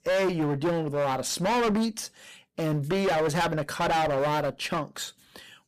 A, you were dealing with a lot of smaller beats, and B, I was having to cut out a lot of chunks,